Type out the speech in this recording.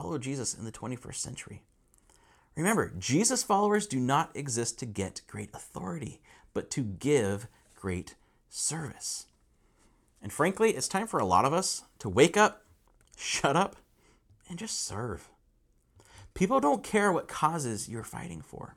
Jesus in the 21st century. Remember, Jesus followers do not exist to get great authority, but to give great service. And frankly, it's time for a lot of us to wake up, shut up, and just serve. People don't care what causes you're fighting for.